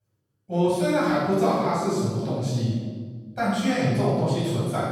，我虽然还不知道它是什么东西，但居然有这种东西存在